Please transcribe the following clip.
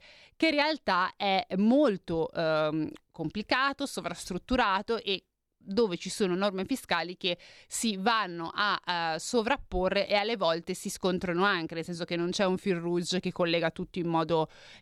che in realtà è molto uh, complicato, sovrastrutturato e dove ci sono norme fiscali che si vanno a uh, sovrapporre e alle volte si scontrano anche, nel senso che non c'è un fil rouge che collega tutto in modo,